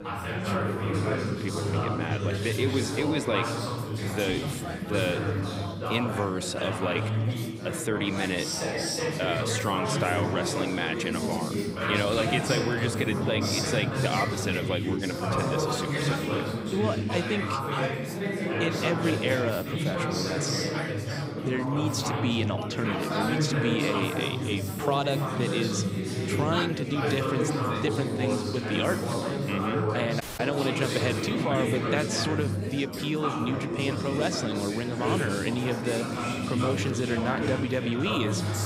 i mean I don't people are gonna get mad like the, it was it was like the the inverse of like a 30 minute uh strong style wrestling match in a barn you know like it's like we're just gonna like it's like the opposite of like we're gonna pretend this is super super real well i think in every era of professional wrestling there needs to be an alternative there needs to be a a, a product that is trying to do different different things with the art form. Mm-hmm. And I don't want to jump ahead too far, but that's sort of the appeal of new Japan pro wrestling or Ring of Honor or any of the promotions that are not WWE is